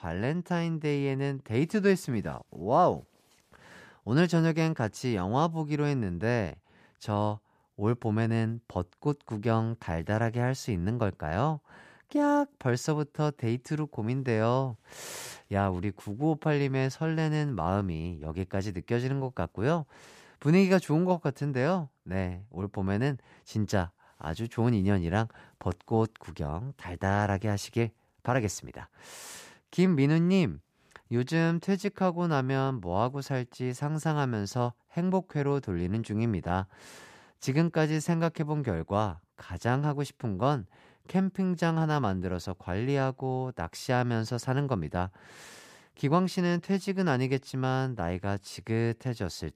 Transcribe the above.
데이트도 했습니다. 와우! 오늘 저녁엔 같이 영화 보기로 했는데 저올 봄에는 벚꽃 구경 달달하게 할수 있는 걸까요? 꺅! 벌써부터 데이트로 고민돼요. 야 우리 구구5팔님의 설레는 마음이 여기까지 느껴지는 것 같고요. 분위기가 좋은 것 같은데요? 네, 올 봄에는 진짜. 아주 좋은 인연이랑 벚꽃 구경 달달하게 하시길 바라겠습니다. 김민우님, 요즘 퇴직하고 나면 뭐하고 살지 상상하면서 행복회로 돌리는 중입니다. 지금까지 생각해 본 결과 가장 하고 싶은 건 캠핑장 하나 만들어서 관리하고 낚시하면서 사는 겁니다. 기광 씨는 퇴직은 아니겠지만 나이가 지긋해졌을